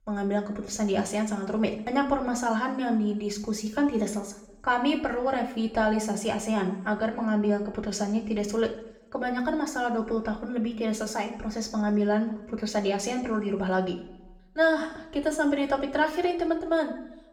mengambil keputusan di ASEAN sangat rumit, banyak permasalahan yang didiskusikan tidak selesai. Kami perlu revitalisasi ASEAN agar pengambilan keputusannya tidak sulit. Kebanyakan masalah 20 tahun lebih tidak selesai. Proses pengambilan keputusan di ASEAN perlu dirubah lagi. Nah, kita sampai di topik terakhir ini, teman-teman.